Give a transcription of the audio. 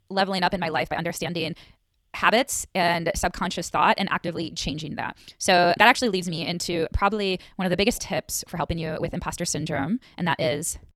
leveling up in my life by understanding habits and subconscious thought and actively changing that. So that actually leads me into probably one of the biggest tips for helping you with imposter syndrome, and that is